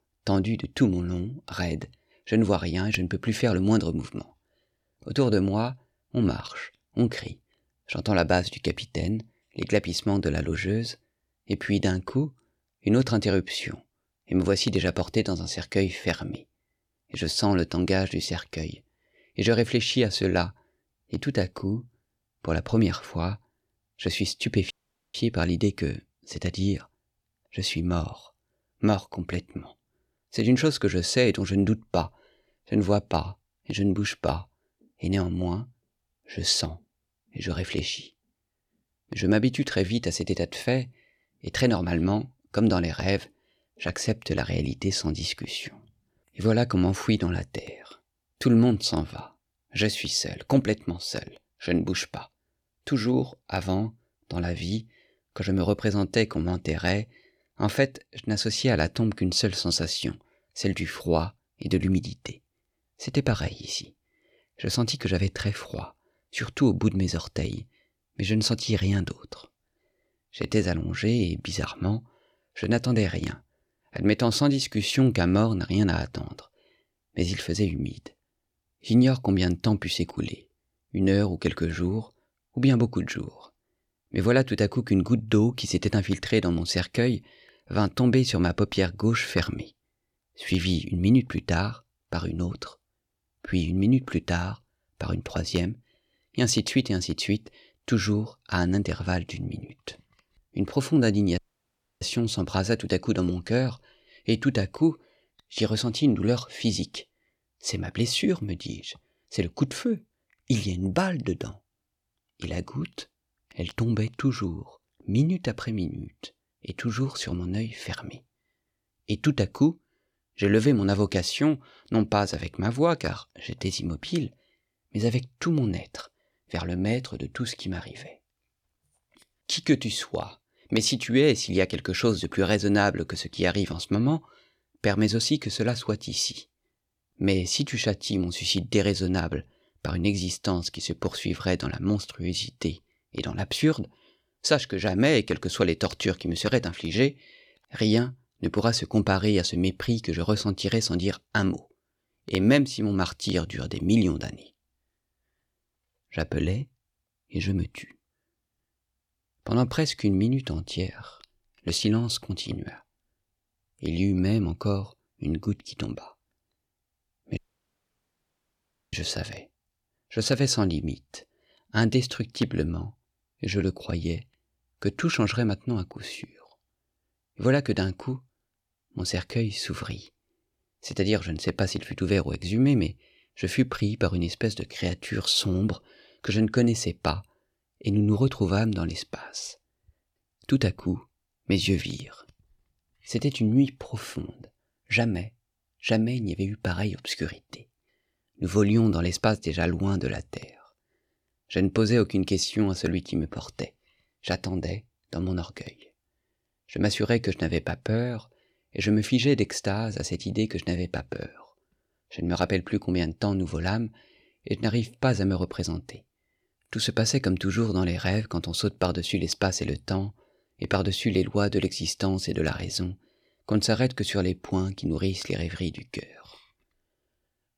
tendu de tout mon long, raide, je ne vois rien et je ne peux plus faire le moindre mouvement. Autour de moi, on marche, on crie, j'entends la basse du capitaine, les de la logeuse, et puis d'un coup, une autre interruption, et me voici déjà porté dans un cercueil fermé, et je sens le tangage du cercueil. Et je réfléchis à cela, et tout à coup, pour la première fois, je suis stupéfié par l'idée que, c'est-à-dire, je suis mort, mort complètement. C'est une chose que je sais et dont je ne doute pas. Je ne vois pas et je ne bouge pas, et néanmoins, je sens et je réfléchis. Je m'habitue très vite à cet état de fait, et très normalement, comme dans les rêves, j'accepte la réalité sans discussion. Et voilà qu'on m'enfouit dans la terre. Tout le monde s'en va. Je suis seul, complètement seul. Je ne bouge pas. Toujours, avant, dans la vie, quand je me représentais qu'on m'enterrait, en fait, je n'associais à la tombe qu'une seule sensation, celle du froid et de l'humidité. C'était pareil ici. Je sentis que j'avais très froid, surtout au bout de mes orteils, mais je ne sentis rien d'autre. J'étais allongé et, bizarrement, je n'attendais rien, admettant sans discussion qu'un mort n'a rien à attendre. Mais il faisait humide. J'ignore combien de temps put s'écouler, une heure ou quelques jours, ou bien beaucoup de jours, mais voilà tout à coup qu'une goutte d'eau qui s'était infiltrée dans mon cercueil vint tomber sur ma paupière gauche fermée, suivie une minute plus tard par une autre, puis une minute plus tard par une troisième, et ainsi de suite, et ainsi de suite, toujours à un intervalle d'une minute. Une profonde indignation s'embrasa tout à coup dans mon cœur, et tout à coup j'y ressentis une douleur physique. C'est ma blessure, me dis je. C'est le coup de feu. Il y a une balle dedans. Et la goutte, elle tombait toujours, minute après minute, et toujours sur mon œil fermé. Et tout à coup, j'ai levé mon avocation, non pas avec ma voix, car j'étais immobile, mais avec tout mon être, vers le maître de tout ce qui m'arrivait. Qui que tu sois, mais si tu es, s'il y a quelque chose de plus raisonnable que ce qui arrive en ce moment, permets aussi que cela soit ici. Mais si tu châties mon suicide déraisonnable par une existence qui se poursuivrait dans la monstruosité et dans l'absurde, sache que jamais, quelles que soient les tortures qui me seraient infligées, rien ne pourra se comparer à ce mépris que je ressentirais sans dire un mot, et même si mon martyr dure des millions d'années. J'appelai et je me tue. Pendant presque une minute entière, le silence continua. Il y eut même encore une goutte qui tomba. Mais je savais. Je savais sans limite, indestructiblement, et je le croyais, que tout changerait maintenant à coup sûr. Et voilà que d'un coup, mon cercueil s'ouvrit. C'est-à-dire, je ne sais pas s'il fut ouvert ou exhumé, mais je fus pris par une espèce de créature sombre que je ne connaissais pas, et nous nous retrouvâmes dans l'espace. Tout à coup, mes yeux virent. C'était une nuit profonde. Jamais, jamais il n'y avait eu pareille obscurité. Nous volions dans l'espace déjà loin de la terre. Je ne posais aucune question à celui qui me portait. J'attendais dans mon orgueil. Je m'assurais que je n'avais pas peur, et je me figeais d'extase à cette idée que je n'avais pas peur. Je ne me rappelle plus combien de temps nous volâmes, et je n'arrive pas à me représenter. Tout se passait comme toujours dans les rêves quand on saute par-dessus l'espace et le temps, et par-dessus les lois de l'existence et de la raison, qu'on ne s'arrête que sur les points qui nourrissent les rêveries du cœur.